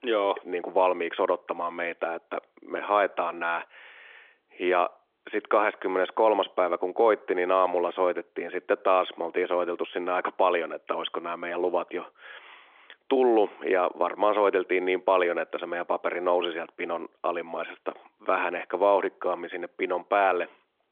niin kuin valmiiksi odottamaan meitä, että me haetaan nämä. Ja sitten 23. päivä, kun koitti, niin aamulla soitettiin sitten taas. Me oltiin soiteltu sinne aika paljon, että olisiko nämä meidän luvat jo tullut. Ja varmaan soiteltiin niin paljon, että se meidän paperi nousi sieltä pinon alimmaisesta vähän ehkä vauhdikkaammin sinne pinon päälle –